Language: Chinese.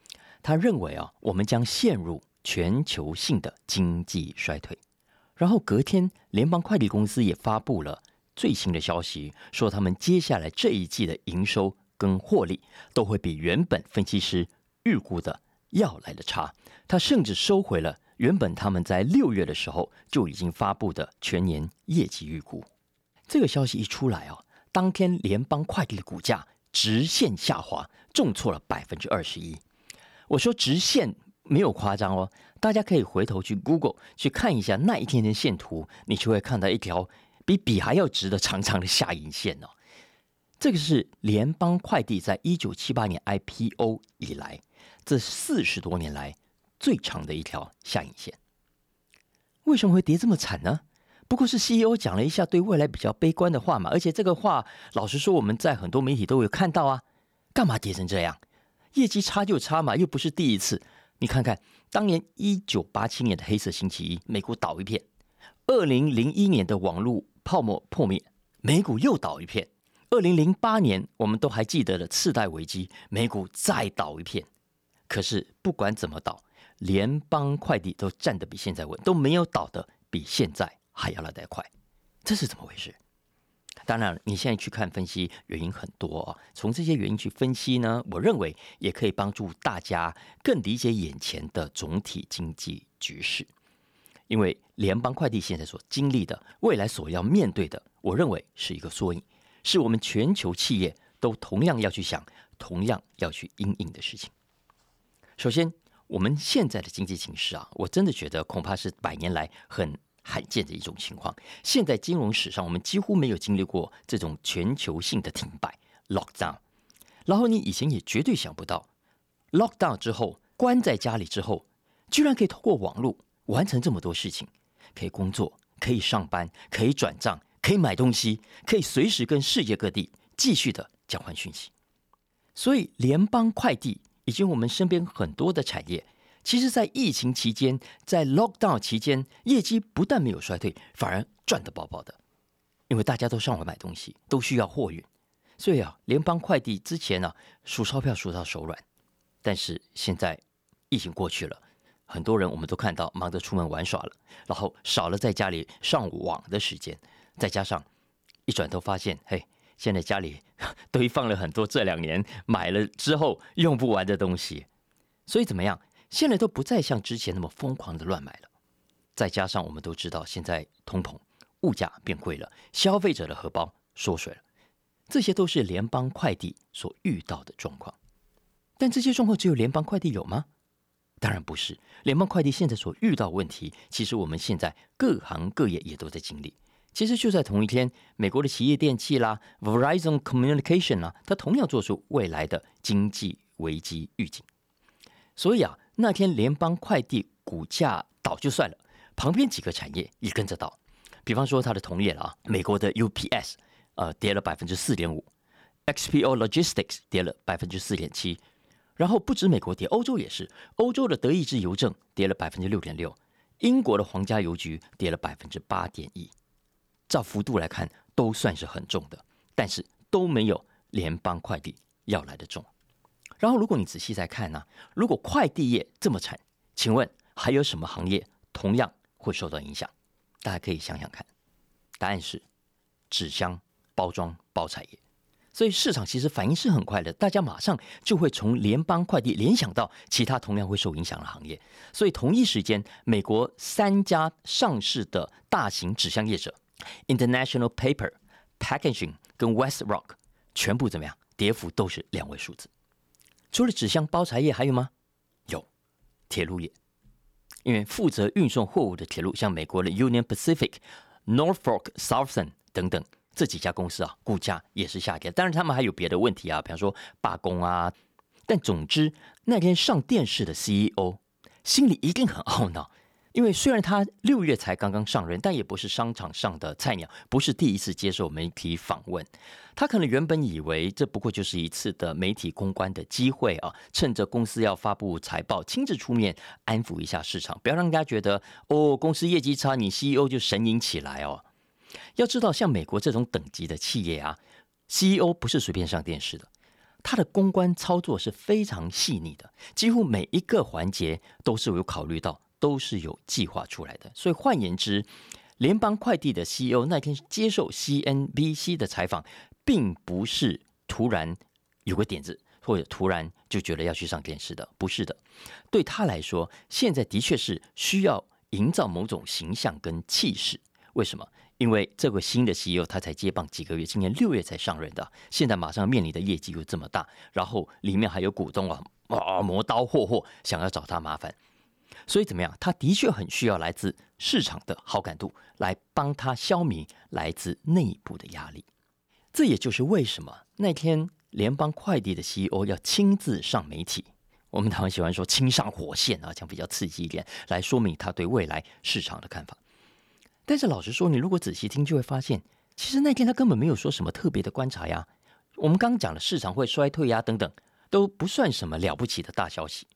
他认为啊，我们将陷入全球性的经济衰退。然后隔天，联邦快递公司也发布了最新的消息，说他们接下来这一季的营收跟获利都会比原本分析师预估的要来的差。他甚至收回了原本他们在六月的时候就已经发布的全年业绩预估。这个消息一出来啊，当天联邦快递的股价直线下滑，重挫了百分之二十一。我说直线没有夸张哦，大家可以回头去 Google 去看一下那一天的线图，你就会看到一条比笔还要直的长长的下影线哦。这个是联邦快递在一九七八年 IPO 以来这四十多年来最长的一条下影线。为什么会跌这么惨呢？不过是 CEO 讲了一下对未来比较悲观的话嘛，而且这个话老实说我们在很多媒体都有看到啊，干嘛跌成这样？业绩差就差嘛，又不是第一次。你看看，当年一九八七年的黑色星期一，美股倒一片；二零零一年的网络泡沫破灭，美股又倒一片；二零零八年我们都还记得的次贷危机，美股再倒一片。可是不管怎么倒，联邦快递都站得比现在稳，都没有倒得比现在还要来得快。这是怎么回事？当然，你现在去看分析原因很多啊、哦。从这些原因去分析呢，我认为也可以帮助大家更理解眼前的总体经济局势。因为联邦快递现在所经历的，未来所要面对的，我认为是一个缩影，是我们全球企业都同样要去想、同样要去应应的事情。首先，我们现在的经济形势啊，我真的觉得恐怕是百年来很。罕见的一种情况，现在金融史上我们几乎没有经历过这种全球性的停摆 （lockdown）。然后你以前也绝对想不到，lockdown 之后，关在家里之后，居然可以通过网络完成这么多事情：可以工作，可以上班，可以转账，可以买东西，可以随时跟世界各地继续的交换讯息。所以，联邦快递以及我们身边很多的产业。其实，在疫情期间，在 lockdown 期间，业绩不但没有衰退，反而赚的包包的，因为大家都上网买东西，都需要货运，所以啊，联邦快递之前呢、啊、数钞票数到手软，但是现在疫情过去了，很多人我们都看到忙着出门玩耍了，然后少了在家里上网的时间，再加上一转头发现，嘿，现在家里堆放了很多这两年买了之后用不完的东西，所以怎么样？现在都不再像之前那么疯狂的乱买了，再加上我们都知道，现在通膨、物价变贵了，消费者的荷包缩水了，这些都是联邦快递所遇到的状况。但这些状况只有联邦快递有吗？当然不是。联邦快递现在所遇到问题，其实我们现在各行各业也都在经历。其实就在同一天，美国的企业电器啦、Verizon Communication 啦、啊，它同样做出未来的经济危机预警。所以啊。那天联邦快递股价倒就算了，旁边几个产业也跟着倒。比方说它的同业了啊，美国的 UPS 呃跌了百分之四点五，XPO Logistics 跌了百分之四点七。然后不止美国跌，欧洲也是，欧洲的德意志邮政跌了百分之六点六，英国的皇家邮局跌了百分之八点一。照幅度来看，都算是很重的，但是都没有联邦快递要来的重。然后，如果你仔细再看呢、啊，如果快递业这么惨，请问还有什么行业同样会受到影响？大家可以想想看，答案是纸箱包装包材业。所以市场其实反应是很快的，大家马上就会从联邦快递联想到其他同样会受影响的行业。所以同一时间，美国三家上市的大型纸箱业者，International Paper、Packaging 跟 West Rock，全部怎么样？跌幅都是两位数字。除了纸箱包材业还有吗？有，铁路业，因为负责运送货物的铁路，像美国的 Union Pacific、Norfolk Southern 等等这几家公司啊，股价也是下跌。当然，他们还有别的问题啊，比方说罢工啊。但总之，那天上电视的 CEO 心里一定很懊恼。因为虽然他六月才刚刚上任，但也不是商场上的菜鸟，不是第一次接受媒体访问。他可能原本以为这不过就是一次的媒体公关的机会啊，趁着公司要发布财报，亲自出面安抚一下市场，不要让人家觉得哦，公司业绩差，你 CEO 就神隐起来哦。要知道，像美国这种等级的企业啊，CEO 不是随便上电视的，他的公关操作是非常细腻的，几乎每一个环节都是有考虑到。都是有计划出来的，所以换言之，联邦快递的 CEO 那天接受 CNBC 的采访，并不是突然有个点子，或者突然就觉得要去上电视的，不是的。对他来说，现在的确是需要营造某种形象跟气势。为什么？因为这个新的 CEO 他才接棒几个月，今年六月才上任的，现在马上面临的业绩又这么大，然后里面还有股东啊啊磨刀霍霍，想要找他麻烦。所以怎么样？他的确很需要来自市场的好感度来帮他消弭来自内部的压力。这也就是为什么那天联邦快递的 CEO 要亲自上媒体。我们台湾喜欢说“亲上火线”啊，讲比较刺激一点，来说明他对未来市场的看法。但是老实说，你如果仔细听，就会发现，其实那天他根本没有说什么特别的观察呀。我们刚讲的市场会衰退呀，等等，都不算什么了不起的大消息。